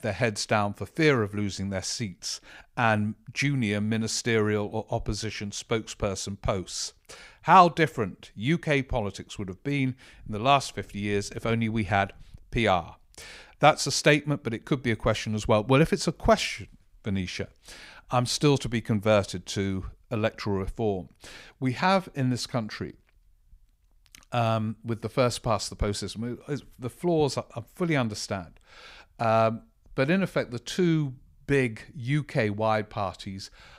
their heads down for fear of losing their seats and junior ministerial or opposition spokesperson posts. How different UK politics would have been in the last 50 years if only we had PR? That's a statement, but it could be a question as well. Well, if it's a question, venetia i'm still to be converted to electoral reform we have in this country um with the first past the post system the flaws i fully understand um, but in effect the two big uk wide parties